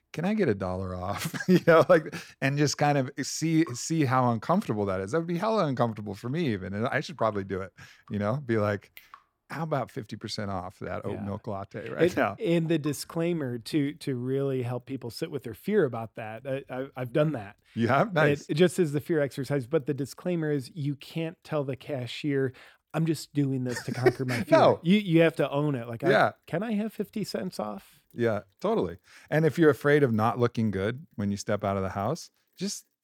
can i get a dollar off you know like and just kind of see see how uncomfortable that is that would be hella uncomfortable for me even And i should probably do it you know be like how about 50% off that oat yeah. milk latte right and, now. And the disclaimer to to really help people sit with their fear about that I, I, i've done that you have nice. it, it just as the fear exercise but the disclaimer is you can't tell the cashier i'm just doing this to conquer my fear no. you, you have to own it like yeah. I, can i have 50 cents off yeah, totally. And if you're afraid of not looking good when you step out of the house, just